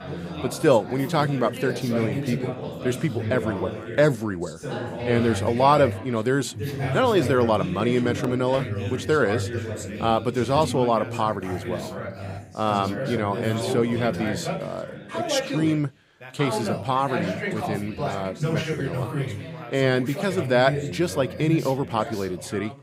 but still when you're talking about 13 million people there's people everywhere everywhere and there's a lot of you know there's not only is there a lot of money in metro manila which there is uh, but there's also a lot of poverty as well um, you know and so you have these uh, extreme cases of poverty within uh, metro manila and because of that, just like any overpopulated city